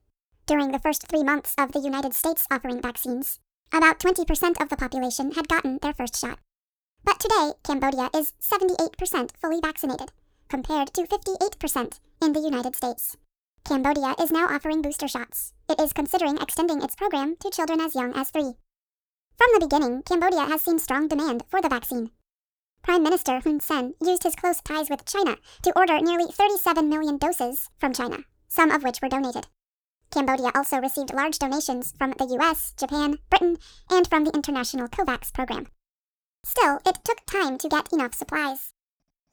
During the first three months of the United States offering vaccines, about 20% of the population had gotten their first shot. But today, Cambodia is 78% fully vaccinated, compared to 58% in the United States. Cambodia is now offering booster shots. It is considering extending its program to children as young as three. From the beginning, Cambodia has seen strong demand for the vaccine. Prime Minister Hun Sen used his close ties with China to order nearly 37 million doses from China, some of which were donated. Cambodia also received large donations from the US, Japan, Britain, and from the international COVAX program. Still, it took time to get enough supplies.